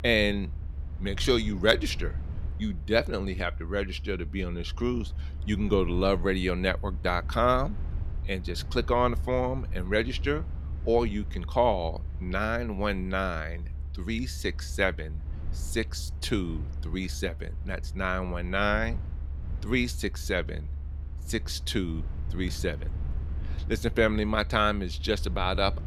and make sure you register you definitely have to register to be on this cruise you can go to loveradio network.com and just click on the form and register or you can call 919-367-6237 that's 919-367 Listen, family, my time is just about up.